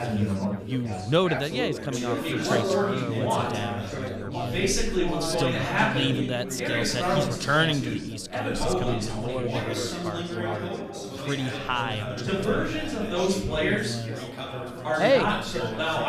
And you, you noted that, yeah, he's coming off for Trey Turner. What's a down year, yeah. but still believe in that skill set. He's returning to the East Coast. He's coming to more of a hitter's park. You were pretty high on Trey yeah. Turner coming into the season. I was. Hey,